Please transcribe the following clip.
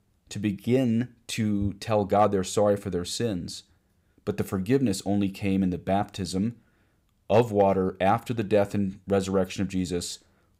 to begin to tell God they're sorry for their sins, but the forgiveness only came in the baptism. Of water after the death and resurrection of Jesus,